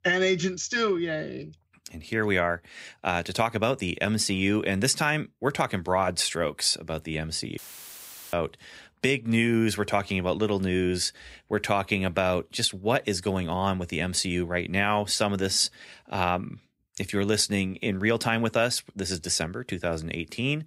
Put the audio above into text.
and Agent Stu. Yay. And here we are uh, to talk about the MCU. And this time, we're talking broad strokes about the MCU. about big news. We're talking about little news. We're talking about just what is going on with the MCU right now. Some of this, um, if you're listening in real time with us, this is December